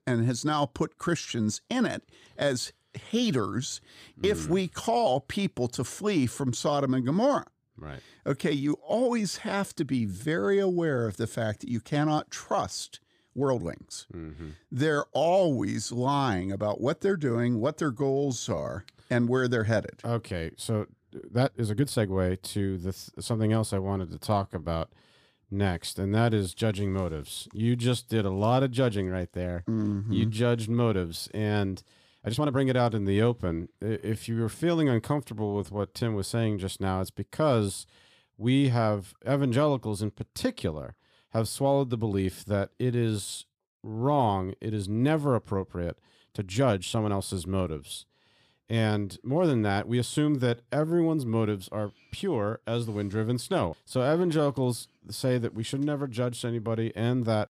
and has now put Christians in it as haters mm-hmm. if we call people to flee from Sodom and Gomorrah. Right. Okay. You always have to be very aware of the fact that you cannot trust worldlings. Mm-hmm. They're always lying about what they're doing, what their goals are, and where they're headed. Okay. So. That is a good segue to the th- something else I wanted to talk about next, and that is judging motives. You just did a lot of judging right there. Mm-hmm. You judged motives, and I just want to bring it out in the open. If you were feeling uncomfortable with what Tim was saying just now, it's because we have evangelicals, in particular, have swallowed the belief that it is wrong; it is never appropriate to judge someone else's motives. And more than that, we assume that everyone's motives are pure as the wind driven snow. So, evangelicals say that we should never judge anybody and that